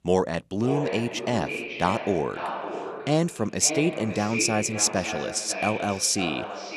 More at bloomhf.org. And from Estate and Downsizing Specialists, LLC,